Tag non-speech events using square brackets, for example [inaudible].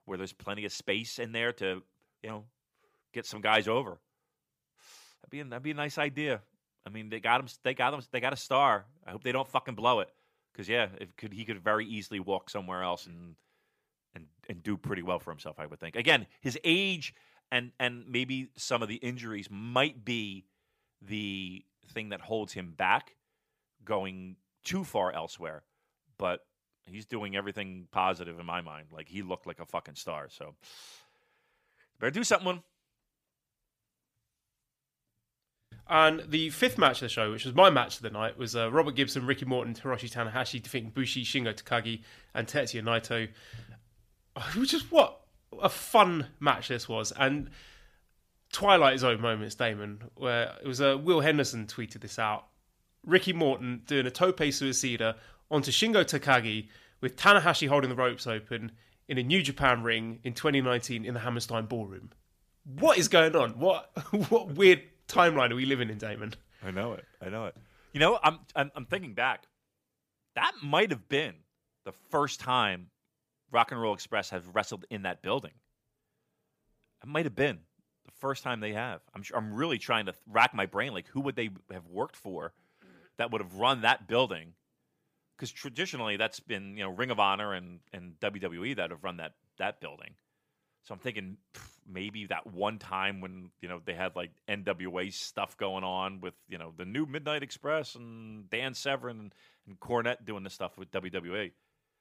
where there's plenty of space in there to, you know, get some guys over. That'd be that be a nice idea. I mean, they got them. They got him, They got a star. I hope they don't fucking blow it, because yeah, could he could very easily walk somewhere else and and and do pretty well for himself, I would think. Again, his age. And and maybe some of the injuries might be the thing that holds him back going too far elsewhere, but he's doing everything positive in my mind. Like he looked like a fucking star, so better do something. And the fifth match of the show, which was my match of the night, was uh, Robert Gibson, Ricky Morton, Hiroshi Tanahashi defeating Bushi, Shingo Takagi, and Tetsuya Naito. Which yeah. is [laughs] what. A fun match this was, and Twilight Zone moments, Damon. Where it was a uh, Will Henderson tweeted this out: Ricky Morton doing a tope suicida onto Shingo Takagi with Tanahashi holding the ropes open in a New Japan ring in 2019 in the Hammerstein Ballroom. What is going on? What? What weird timeline are we living in, Damon? I know it. I know it. You know, I'm I'm, I'm thinking back. That might have been the first time. Rock and Roll Express have wrestled in that building. It might have been the first time they have. I'm sure, I'm really trying to rack my brain. Like, who would they have worked for that would have run that building? Because traditionally, that's been you know Ring of Honor and and WWE that have run that that building. So I'm thinking pff, maybe that one time when you know they had like NWA stuff going on with you know the new Midnight Express and Dan Severin and, and Cornette doing the stuff with WWE.